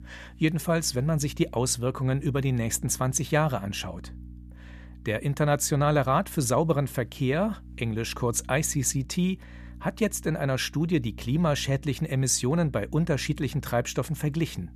Jedenfalls, wenn man sich die Auswirkungen über die nächsten 20 Jahre anschaut. Der Internationale Rat für sauberen Verkehr, Englisch kurz ICCT, hat jetzt in einer Studie die klimaschädlichen Emissionen bei unterschiedlichen Treibstoffen verglichen.